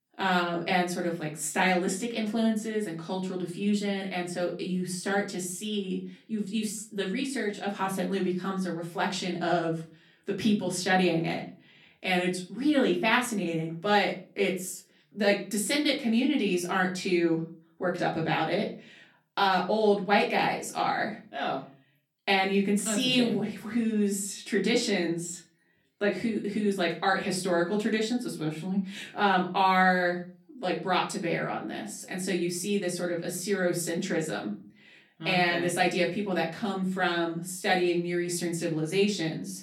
Um, and sort of like stylistic influences and cultural diffusion. And so you start to see you you the research of Hasan Lu becomes a reflection of the people studying it. And it's really fascinating, but it's the, like descendant communities aren't too worked up about it. Uh, old white guys are. Oh. And you can oh, see w- whose traditions, like who, whose like art historical traditions, especially, um, are like brought to bear on this, and so you see this sort of Assyrocentrism, okay. and this idea of people that come from studying Near Eastern civilizations,